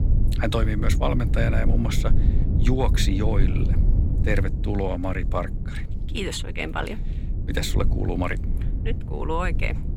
Hän toimii myös valmentajana ja muun muassa juoksijoille. Tervetuloa Mari Parkkari. Kiitos oikein paljon. Mitäs sulle kuuluu Mari? Nyt kuuluu oikein